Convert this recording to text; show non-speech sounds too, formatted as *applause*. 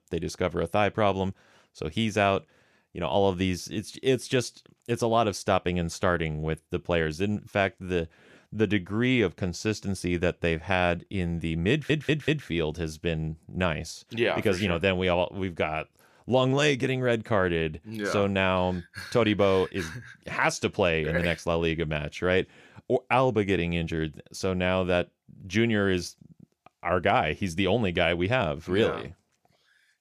they discover a thigh problem. So he's out. You know, all of these it's it's just it's a lot of stopping and starting with the players. In fact, the the degree of consistency that they've had in the midfield has been nice. Yeah. Because, you know, sure. then we all we've got Long Le getting red carded. Yeah. So now Todibo is has to play *laughs* okay. in the next La Liga match, right? Or Alba getting injured. So now that Junior is our guy. He's the only guy we have, really.